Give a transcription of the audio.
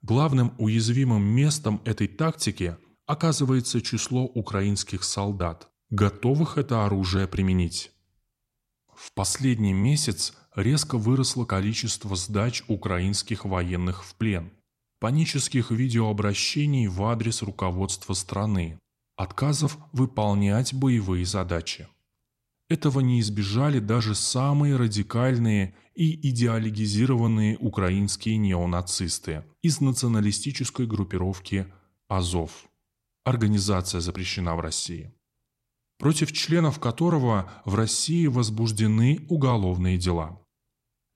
главным уязвимым местом этой тактики Оказывается, число украинских солдат, готовых это оружие применить. В последний месяц резко выросло количество сдач украинских военных в плен, панических видеообращений в адрес руководства страны, отказов выполнять боевые задачи. Этого не избежали даже самые радикальные и идеологизированные украинские неонацисты из националистической группировки Азов. Организация запрещена в России, против членов которого в России возбуждены уголовные дела.